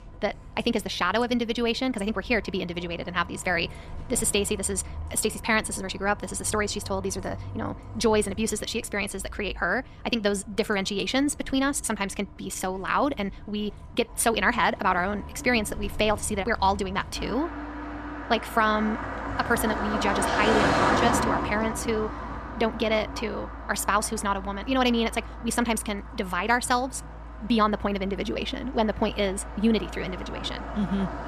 that i think is the shadow of individuation because i think we're here to be individuated and have these very this is stacy this is Stacy's parents, this is where she grew up. This is the stories she's told. These are the, you know, joys and abuses that she experiences that create her. I think those differentiations between us sometimes can be so loud and we get so in our head about our own experience that we fail to see that we're all doing that too. Like from a person that we judge as highly unconscious to our parents who don't get it to, our spouse who's not a woman. You know what I mean? It's like we sometimes can divide ourselves beyond the point of individuation when the point is unity through individuation. Mm-hmm.